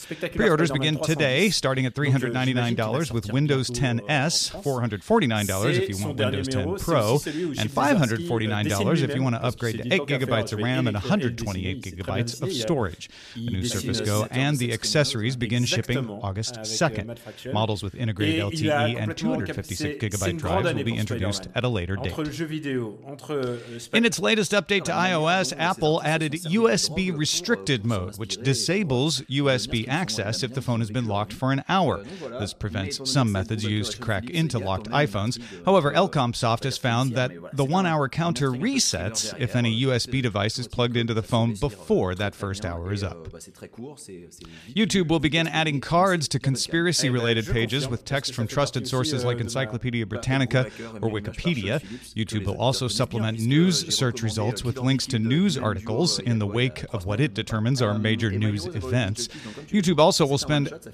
Pre orders begin today starting at $399 with Windows 10S, $449 if you want Windows 10 Pro, and $549 if you want to upgrade to 8 gigabytes of RAM and 128 gigabytes of storage. The new Surface Go and the accessories begin shipping August 2nd. Models with integrated LTE and 256 gigabyte drives will be introduced at a later date. In its latest update to iOS, Apple added USB restricted mode, which disables USB access if the phone has been locked for an hour. This prevents some methods used to crack into locked iPhones. However, Elcomsoft has found that the one hour counter resets if any USB device is plugged into the phone before that first hour is up. YouTube will begin adding cards to conspiracy related pages with text from trusted sources like Encyclopedia Britannica or Wikipedia. YouTube will also supplement news search results with links to news articles in the wake of what it determines are major news events. YouTube also will spend